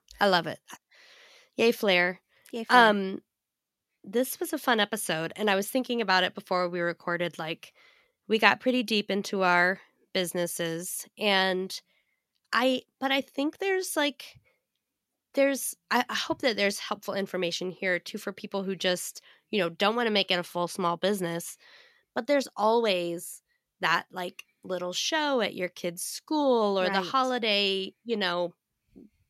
I love it. Yay flair. yay, flair Um, this was a fun episode, and I was thinking about it before we recorded. Like, we got pretty deep into our businesses and. I, but I think there's like, there's, I hope that there's helpful information here too for people who just, you know, don't want to make it a full small business. But there's always that like little show at your kids' school or right. the holiday, you know,